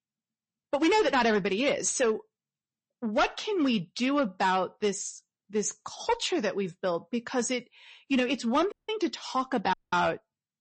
but we know that not everybody is so what can we do about this this culture that we've built because it you know it's one thing to talk about